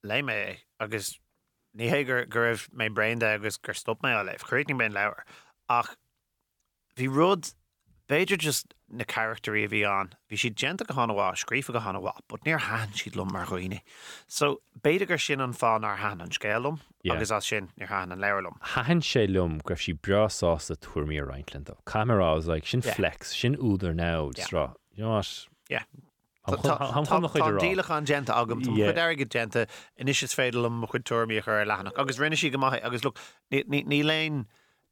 I don't my one I don't I the character Evian, she gentle si a wash, grief a wap, but near hand she'd love So be that hand and scale Yeah, she near an hand and layer she si she sauce the turn me a rightland though. Camera was like shin yeah. flex, shin uther now draw. Yeah. You know what? Yeah. How much gentle? gentle.